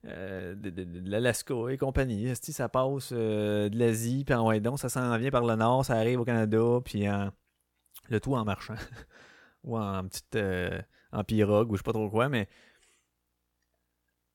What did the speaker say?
euh, de, de, de, de l'Alaska et compagnie. Si ça passe euh, de l'Asie, puis en Wydon, ça s'en vient par le nord, ça arrive au Canada, puis Le tout en marchant. Ou en petite. Euh, en pirogue ou je sais pas trop quoi, mais.